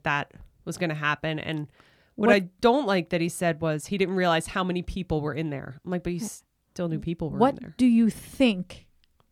that was going to happen and. What, what I don't like that he said was he didn't realize how many people were in there. I'm like, but he still knew people were in there. What do you think